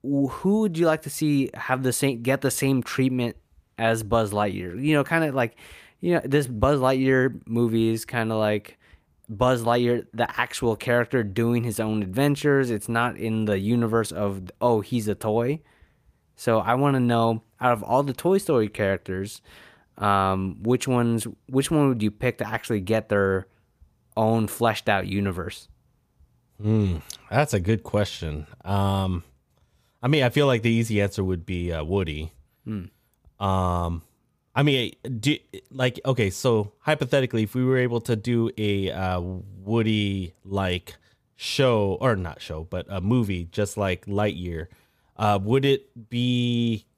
who would you like to see have the same get the same treatment as Buzz Lightyear? You know, kind of like, you know, this Buzz Lightyear movie is kind of like Buzz Lightyear, the actual character doing his own adventures. It's not in the universe of oh, he's a toy. So I want to know, out of all the Toy Story characters, um, which ones, which one would you pick to actually get their own fleshed out universe? mm that's a good question um I mean, I feel like the easy answer would be uh, woody mm. um i mean do, like okay, so hypothetically, if we were able to do a uh woody like show or not show but a movie just like lightyear uh would it be